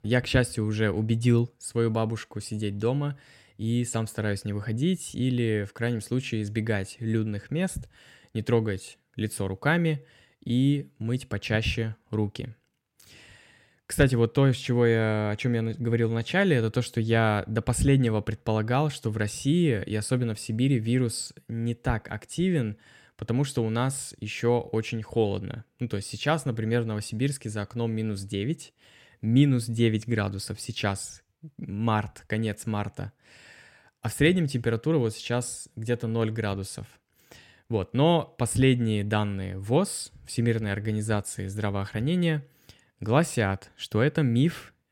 Я, к счастью, уже убедил свою бабушку сидеть дома и сам стараюсь не выходить или, в крайнем случае, избегать людных мест, не трогать лицо руками и мыть почаще руки. Кстати, вот то, с чего я, о чем я говорил в начале, это то, что я до последнего предполагал, что в России и особенно в Сибири вирус не так активен потому что у нас еще очень холодно. Ну, то есть сейчас, например, в Новосибирске за окном минус 9, минус 9 градусов сейчас, март, конец марта, а в среднем температура вот сейчас где-то 0 градусов. Вот, но последние данные ВОЗ, Всемирной Организации Здравоохранения, гласят, что это миф,